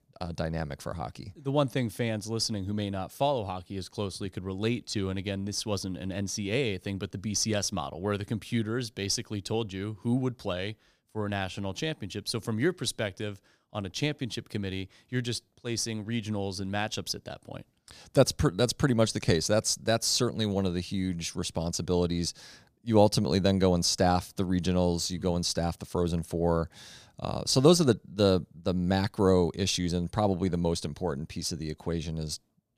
uh, dynamic for hockey the one thing fans listening who may not follow hockey as closely could relate to and again this wasn't an ncaa thing but the bcs model where the computers basically told you who would play for a national championship so from your perspective on a championship committee you're just placing regionals and matchups at that point that's pr- that's pretty much the case that's that's certainly one of the huge responsibilities you ultimately then go and staff the regionals. You go and staff the Frozen Four. Uh, so those are the, the the macro issues, and probably the most important piece of the equation is